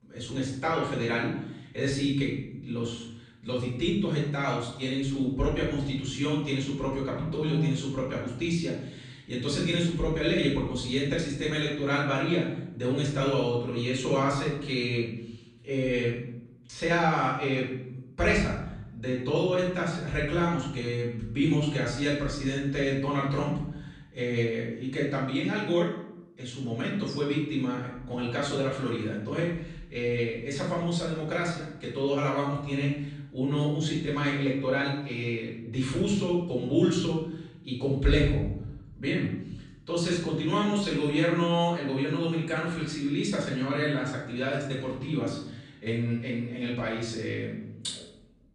es un Estado federal, es decir, que los, los distintos Estados tienen su propia constitución, tienen su propio capitolio, uh-huh. tienen su propia justicia, y entonces tienen su propia ley. Y por consiguiente, el sistema electoral varía de un Estado a otro, y eso hace que. Eh, sea eh, presa de todos estos reclamos que vimos que hacía el presidente Donald Trump eh, y que también Al Gore en su momento fue víctima con el caso de la Florida. Entonces, eh, esa famosa democracia que todos alabamos tiene uno, un sistema electoral eh, difuso, convulso y complejo. Bien. Entonces, continuamos. El gobierno, el gobierno dominicano flexibiliza, señores, las actividades deportivas en, en, en el país.